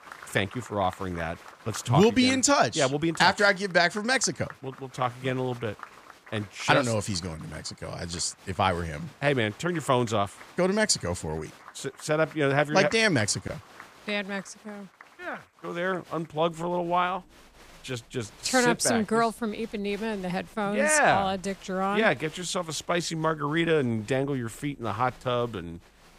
Thank you for offering that. Let's talk. We'll again. be in touch. Yeah, we'll be in touch after I get back from Mexico. We'll we'll talk again a little bit. And just, I don't know if he's going to Mexico. I just if I were him, hey man, turn your phones off. Go to Mexico for a week. Set up you know, have your like damn Mexico, damn Mexico. Yeah, go there, unplug for a little while. Just, just turn sit up some back. Girl from Ipanema in the headphones. Yeah, a Dick Geron. Yeah, get yourself a spicy margarita and dangle your feet in the hot tub, and,